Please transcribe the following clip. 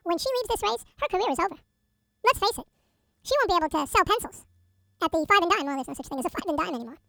when she leaves this race her career is over let's face it she won't be able to sell pencils at the five and dime well there's no such thing as a five and dime anymore